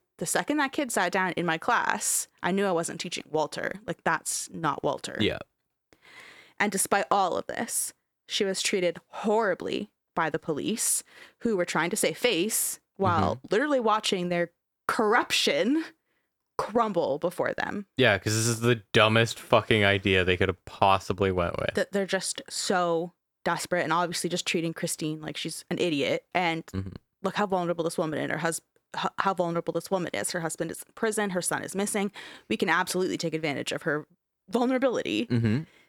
the second that kid sat down in my class i knew i wasn't teaching walter like that's not walter yeah and despite all of this she was treated horribly by the police who were trying to say face while mm-hmm. literally watching their corruption crumble before them. Yeah, cuz this is the dumbest fucking idea they could have possibly went with. They're just so desperate and obviously just treating Christine like she's an idiot and mm-hmm. look how vulnerable this woman in her husband how vulnerable this woman is. Her husband is in prison, her son is missing. We can absolutely take advantage of her vulnerability. Mm-hmm.